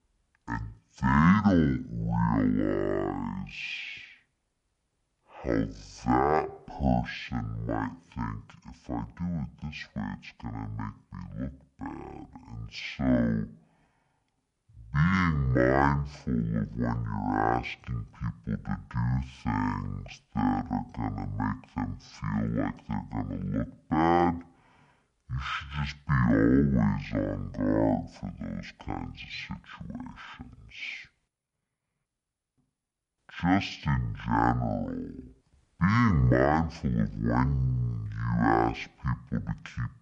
and they don't realize how that person might think if I do it this way it's going to make me look bad. And so being mindful of when you're asking people to do things that are going to make them feel like they're going to look bad, you should just be always on guard for those kinds of situations. Just in general, being mindful of when you ask people to keep